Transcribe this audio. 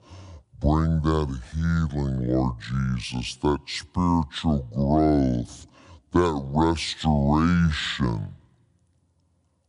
bring that healing, Lord Jesus, that spiritual growth, that restoration.